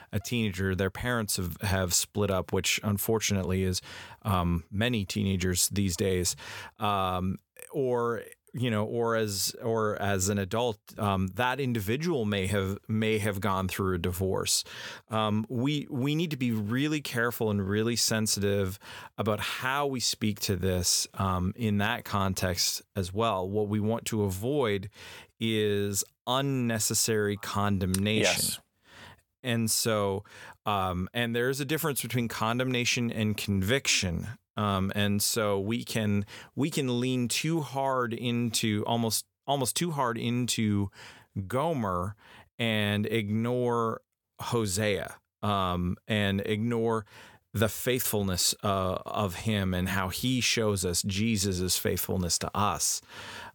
a teenager, their parents have have split up, which unfortunately is um, many teenagers these days, um, or. You know or as or as an adult, um, that individual may have may have gone through a divorce. Um, we We need to be really careful and really sensitive about how we speak to this um, in that context as well. What we want to avoid is unnecessary condemnation. Yes. And so um, and there's a difference between condemnation and conviction. Um, and so we can we can lean too hard into almost almost too hard into Gomer and ignore Hosea um, and ignore the faithfulness uh, of him and how he shows us Jesus's faithfulness to us.